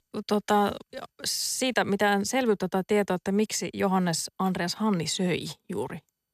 tota, siitä mitään selvyyttä tai tota tietoa, että miksi Johannes Andreas Hanni söi juuri